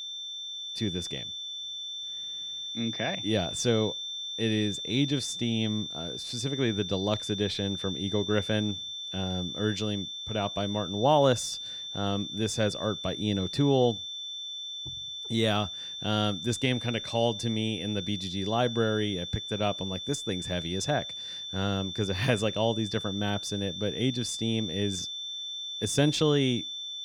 to this game. Okay. Yeah. So it is Age of Steam, uh, specifically the deluxe edition from Eagle Griffin, um, originally put out by Martin Wallace. Um, this has art by Ian O'Toole. Yeah, um, this game kind of called to me in the BGG library. I picked it up. I'm like, this thing's heavy as heck because um, it has like all these different maps in it. But Age of Steam is essentially,